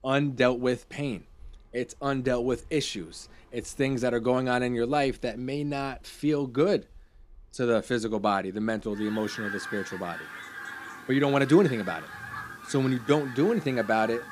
undealt with pain it's undealt with issues it's things that are going on in your life that may not feel good to the physical body the mental the emotional the spiritual body but you don't want to do anything about it so when you don't do anything about it